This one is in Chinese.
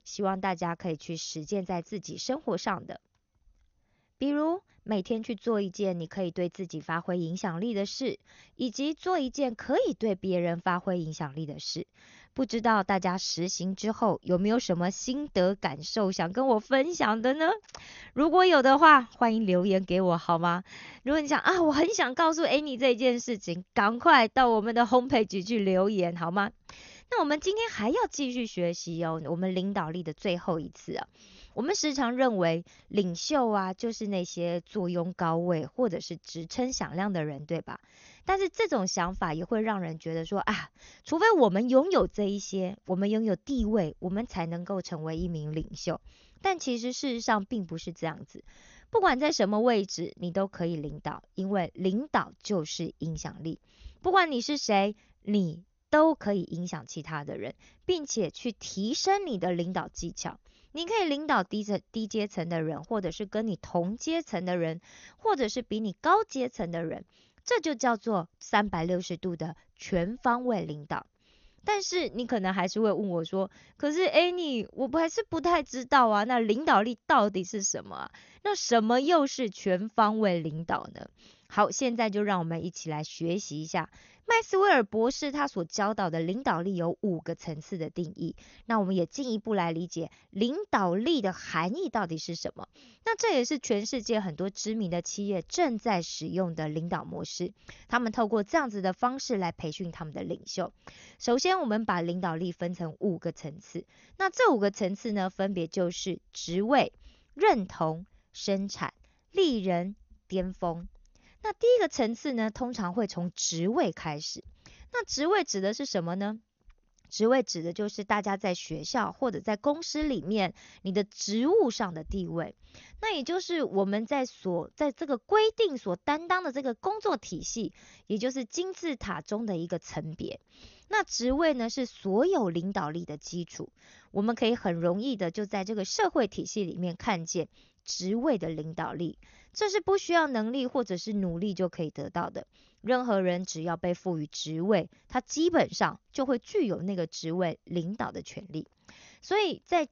，希望大家可以去实践在自己生活上的，比如。每天去做一件你可以对自己发挥影响力的事，以及做一件可以对别人发挥影响力的事。不知道大家实行之后有没有什么心得感受想跟我分享的呢？如果有的话，欢迎留言给我好吗？如果你想啊，我很想告诉 a n y 这件事情，赶快到我们的烘焙局去留言好吗？那我们今天还要继续学习哦，我们领导力的最后一次啊。我们时常认为领袖啊，就是那些。坐拥高位或者是职称响亮的人，对吧？但是这种想法也会让人觉得说啊，除非我们拥有这一些，我们拥有地位，我们才能够成为一名领袖。但其实事实上并不是这样子，不管在什么位置，你都可以领导，因为领导就是影响力。不管你是谁，你都可以影响其他的人，并且去提升你的领导技巧。你可以领导低低阶层的人，或者是跟你同阶层的人，或者是比你高阶层的人，这就叫做三百六十度的全方位领导。但是你可能还是会问我说：“可是 a n 我不还是不太知道啊？那领导力到底是什么、啊？那什么又是全方位领导呢？”好，现在就让我们一起来学习一下麦斯威尔博士他所教导的领导力有五个层次的定义。那我们也进一步来理解领导力的含义到底是什么。那这也是全世界很多知名的企业正在使用的领导模式，他们透过这样子的方式来培训他们的领袖。首先，我们把领导力分成五个层次。那这五个层次呢，分别就是职位认同、生产、利人、巅峰。那第一个层次呢，通常会从职位开始。那职位指的是什么呢？职位指的就是大家在学校或者在公司里面你的职务上的地位，那也就是我们在所在这个规定所担当的这个工作体系，也就是金字塔中的一个层别。那职位呢是所有领导力的基础，我们可以很容易的就在这个社会体系里面看见职位的领导力。这是不需要能力或者是努力就可以得到的。任何人只要被赋予职位，他基本上就会具有那个职位领导的权利。所以在